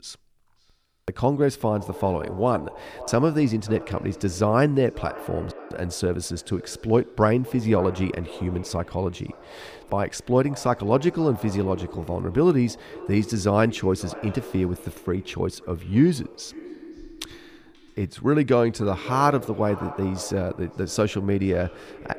the Congress finds the following. 1. Some of these internet companies design their platforms and services to exploit brain physiology and human psychology. By exploiting psychological and physiological vulnerabilities, these design choices interfere with the free choice of users. It's really going to the heart of the way that these uh, the, the social media